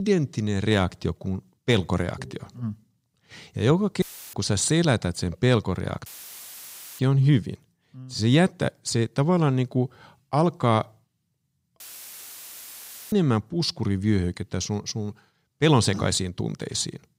reaktio kuin pelkoreaktio. Mm. Ja joka kerta, kun sä selätät sen pelkoreaktion, kaikki on hyvin. Mm. Se jättää, se tavallaan niin kuin alkaa enemmän puskurivyöhykettä sun, sun, Pelon sekaisiin tunteisiin.